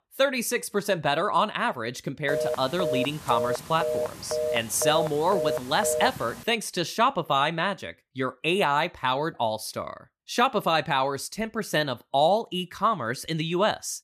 36% better on average compared to other leading commerce platforms. And sell more with less effort thanks to Shopify Magic, your AI powered all star. Shopify powers 10% of all e-commerce in the U.S.,